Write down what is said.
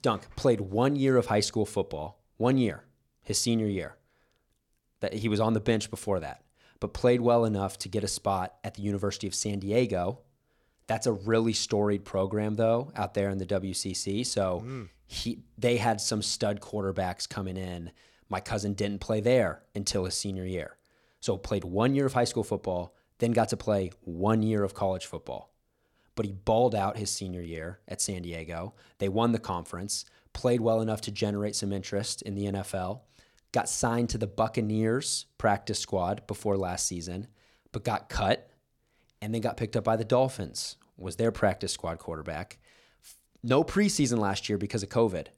dunk played one year of high school football one year his senior year that he was on the bench before that but played well enough to get a spot at the university of san diego that's a really storied program though out there in the wcc so mm. he, they had some stud quarterbacks coming in my cousin didn't play there until his senior year so played one year of high school football then got to play one year of college football but he balled out his senior year at san diego they won the conference played well enough to generate some interest in the nfl got signed to the buccaneers practice squad before last season but got cut and then got picked up by the dolphins was their practice squad quarterback no preseason last year because of covid